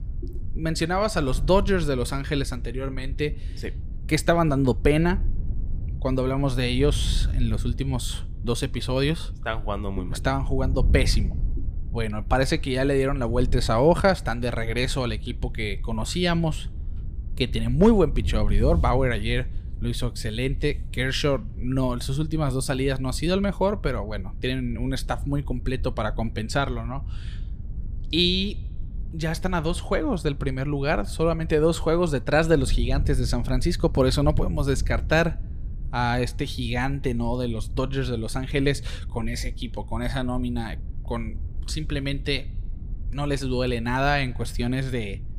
Mencionabas a los Dodgers de Los Ángeles anteriormente. Sí. Que estaban dando pena cuando hablamos de ellos en los últimos. Dos episodios. Están jugando muy mal. Estaban jugando pésimo. Bueno, parece que ya le dieron la vuelta a esa hoja. Están de regreso al equipo que conocíamos. Que tiene muy buen picho abridor. Bauer ayer lo hizo excelente. Kershaw, no, en sus últimas dos salidas no ha sido el mejor. Pero bueno, tienen un staff muy completo para compensarlo, ¿no? Y ya están a dos juegos del primer lugar. Solamente dos juegos detrás de los gigantes de San Francisco. Por eso no podemos descartar. A este gigante, ¿no? De los Dodgers de Los Ángeles. Con ese equipo, con esa nómina. Con... Simplemente no les duele nada en cuestiones de